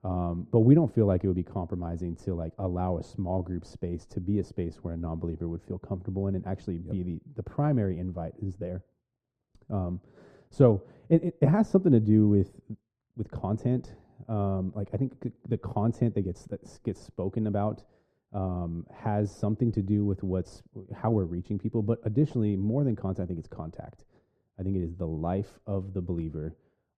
Um, but we don't feel like it would be compromising to like allow a small group space to be a space where a non-believer would feel comfortable in, and actually yep. be the the primary invite is there. Um, so, it, it has something to do with with content. Um, like I think the content that gets that gets spoken about um, has something to do with what's how we're reaching people. But additionally, more than content, I think it's contact. I think it is the life of the believer